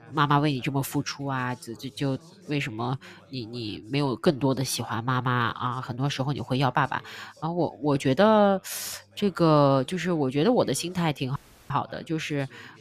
妈妈为你这么付出啊，这这就。就就为什么你你没有更多的喜欢妈妈啊？很多时候你会要爸爸啊。我我觉得这个就是我觉得我的心态挺好的，就是